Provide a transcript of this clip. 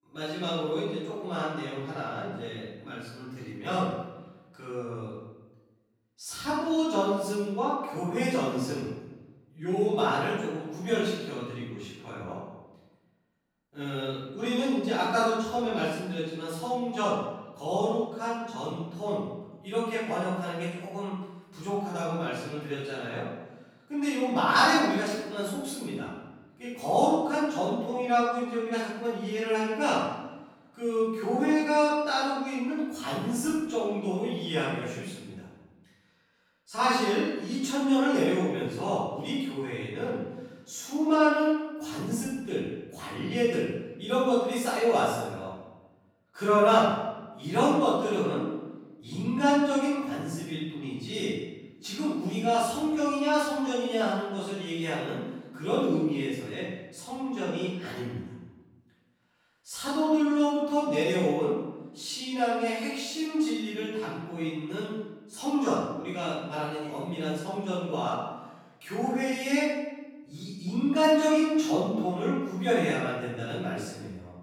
마지막으로 이제 조그마한 내용 하나 이제 말씀을 드리면 그 사도 전승과 교회 전승 요 말을 조금 구별시켜 드리고 싶어요. 우리는 이제 아까도 처음에 말씀드렸지만 성전, 거룩한 전통, 이렇게 번역하는 게 조금 부족하다고 말씀을 드렸잖아요. 근데 이 말에 우리가 자꾸만 속습니다. 거룩한 전통이라고 이제 우리가 자꾸만 이해를 하니까 그 교회가 따르고 있는 관습 정도로 이해하기가 쉽습니다. 사실 2000년을 내려오면서 우리 교회에는 수많은 관습들, 관리들, 이런 것들이 쌓여왔어요. 그러나 이런 것들은 인간적인 관습일 뿐이지, 지금 우리가 성경이냐, 성전이냐 하는 것을 얘기하는 그런 의미에서의 성전이 아닙니다. 사도들로부터 내려온 신앙의 핵심 진리를 담고 있는 성전, 우리가 말하는 이 엄밀한 성전과 교회의 이 인간적인 전통을 구별해야만 된다는 말씀이에요.